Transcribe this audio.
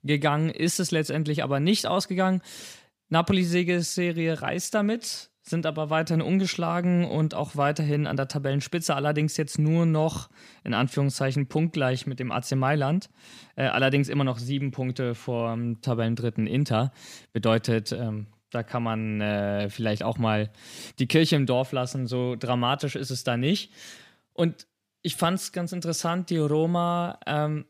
gegangen, ist es letztendlich aber nicht ausgegangen. Napoli-Segelserie reißt damit. Sind aber weiterhin umgeschlagen und auch weiterhin an der Tabellenspitze, allerdings jetzt nur noch in Anführungszeichen punktgleich mit dem AC Mailand. Äh, allerdings immer noch sieben Punkte vor dem Tabellendritten Inter. Bedeutet, ähm, da kann man äh, vielleicht auch mal die Kirche im Dorf lassen. So dramatisch ist es da nicht. Und ich fand es ganz interessant, die Roma ähm,